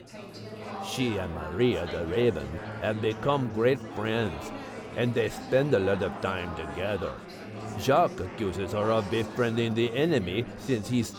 She and Maria the Raven have become great friends, and they spend a lot of time together. Jacques accuses her of befriending the enemy since he's